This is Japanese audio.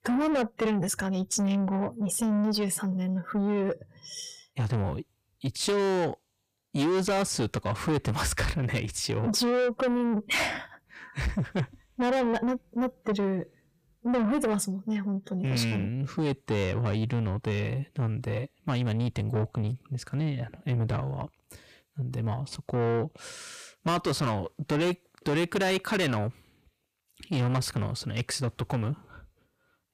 うどうなってるんですかね、1年後、2023年の冬。いや、でも一応、ユーザー数とか増えてますからね、一応。10億人 ならな,な,なってる。でも増えてますもんね、本当に,確かに。増えてはいるので、なんで、まあ今2.5億人ですかね、エムダーは。なんでまあそこ、まああとその、どれ、どれくらい彼のイーン・マスクのその X.com